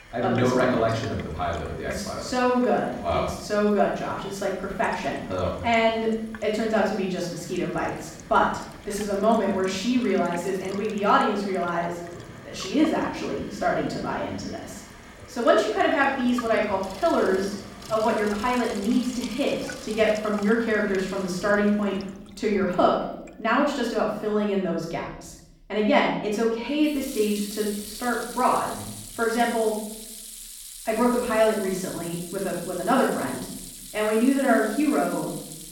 I have of no this recollection moment. of the pilot of the X Files. so good. Wow. It's so good, Josh. It's like perfection. Oh. And it turns out to be just mosquito bites, but this is a moment where she realizes, and we, the audience, realize that she is actually starting to buy into this. So once you kind of have these, what I call pillars of what your pilot needs to hit to get from your characters from the starting point to your hook, now it's just about filling in those gaps. And again, it's okay at this stage to, to start broad. For example, I broke a pilot recently with a, with another friend, and we knew that our hero.